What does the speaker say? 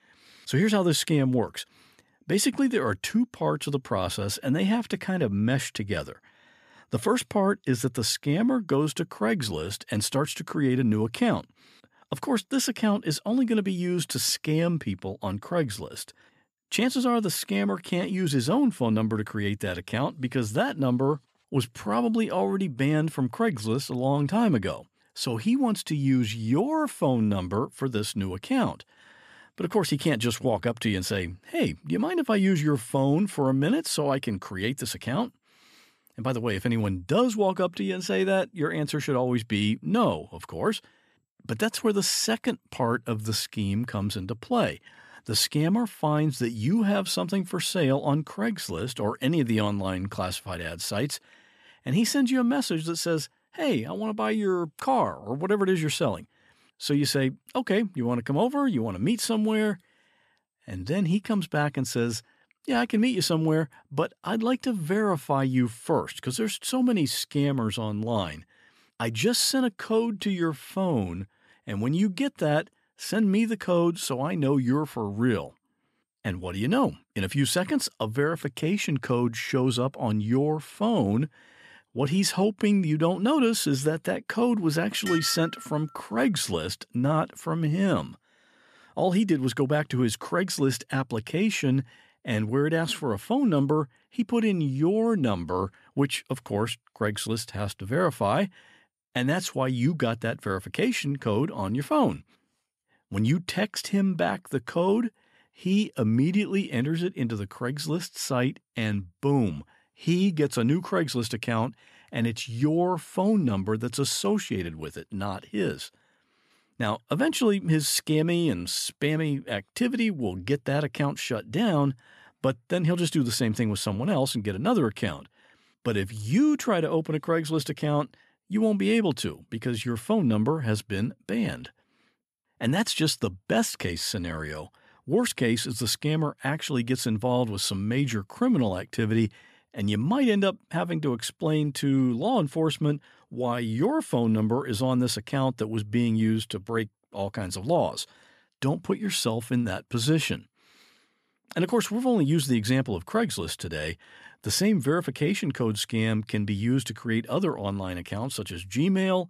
So here's how this scam works. Basically, there are two parts of the process, and they have to kind of mesh together. The first part is that the scammer goes to Craigslist and starts to create a new account. Of course, this account is only going to be used to scam people on Craigslist. Chances are the scammer can't use his own phone number to create that account because that number was probably already banned from Craigslist a long time ago. So he wants to use your phone number for this new account. But of course, he can't just walk up to you and say, Hey, do you mind if I use your phone for a minute so I can create this account? And by the way, if anyone does walk up to you and say that, your answer should always be no, of course. But that's where the second part of the scheme comes into play. The scammer finds that you have something for sale on Craigslist or any of the online classified ad sites and he sends you a message that says, "Hey, I want to buy your car or whatever it is you're selling." So you say, "Okay, you want to come over? You want to meet somewhere?" And then he comes back and says, "Yeah, I can meet you somewhere, but I'd like to verify you first because there's so many scammers online. I just sent a code to your phone, and when you get that Send me the code so I know you're for real. And what do you know? In a few seconds, a verification code shows up on your phone. What he's hoping you don't notice is that that code was actually sent from Craigslist, not from him. All he did was go back to his Craigslist application, and where it asked for a phone number, he put in your number, which of course Craigslist has to verify. And that's why you got that verification code on your phone. When you text him back the code, he immediately enters it into the Craigslist site and boom, he gets a new Craigslist account and it's your phone number that's associated with it, not his. Now, eventually, his scammy and spammy activity will get that account shut down, but then he'll just do the same thing with someone else and get another account. But if you try to open a Craigslist account, you won't be able to because your phone number has been banned. And that's just the best case scenario. Worst case is the scammer actually gets involved with some major criminal activity, and you might end up having to explain to law enforcement why your phone number is on this account that was being used to break all kinds of laws. Don't put yourself in that position. And of course, we've only used the example of Craigslist today. The same verification code scam can be used to create other online accounts such as Gmail,